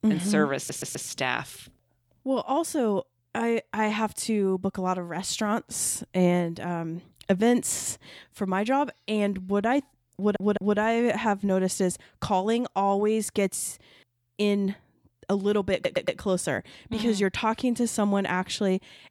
and Mm -hmm. service staff. Well, also I I have to book a lot of restaurants and um, events for my job, and what I what I have noticed is calling always gets in. A little bit closer because mm-hmm. you're talking to someone actually,